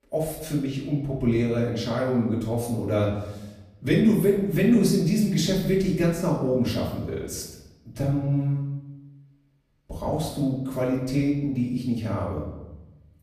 oft für mich unpopuläre Entscheidungen getroffen oder wenn du wenn, wenn du es in diesem Geschäft wirklich ganz nach oben schaffen willst, dann brauchst du Qualitäten, die ich nicht habe